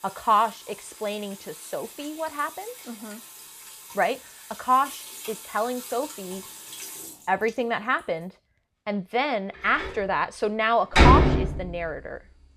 Akash explaining to Sophie what happened, mm-hmm. right? Akash is telling Sophie everything that happened, and then after that, so now Akash is the narrator,